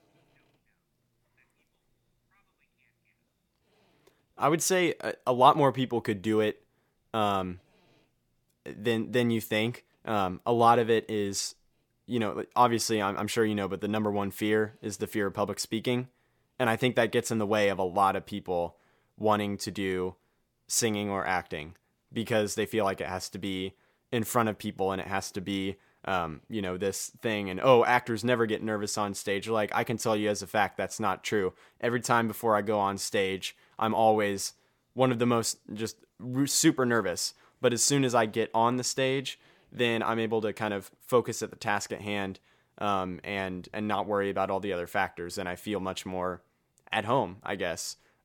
I would say a lot more people could do it um, than, than you think. Um, a lot of it is, you know, obviously, I'm, I'm sure you know, but the number one fear is the fear of public speaking. And I think that gets in the way of a lot of people wanting to do singing or acting because they feel like it has to be in front of people and it has to be, um, you know, this thing. And oh, actors never get nervous on stage. Like, I can tell you as a fact, that's not true. Every time before I go on stage, I'm always one of the most just super nervous. but as soon as I get on the stage, then I'm able to kind of focus at the task at hand um, and and not worry about all the other factors. and I feel much more at home, I guess.